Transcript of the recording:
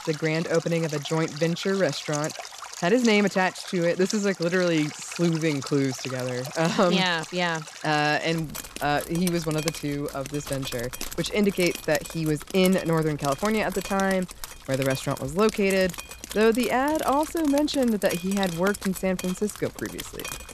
the grand opening of a joint venture restaurant had his name attached to it. This is like literally sleuthing clues together. Um, yeah, yeah. Uh, and uh, he was one of the two of this venture, which indicates that he was in Northern California at the time. Where the restaurant was located, though the ad also mentioned that he had worked in San Francisco previously.